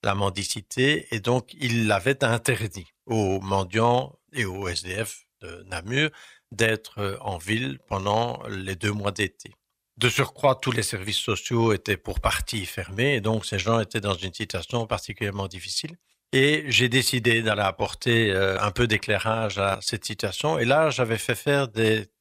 la mendicité, et donc il l'avait interdit aux mendiants et aux SDF de Namur d'être en ville pendant les deux mois d'été. De surcroît, tous les services sociaux étaient pour partie fermés, et donc ces gens étaient dans une situation particulièrement difficile. Et j'ai décidé d'aller apporter un peu d'éclairage à cette situation. Et là, j'avais fait faire des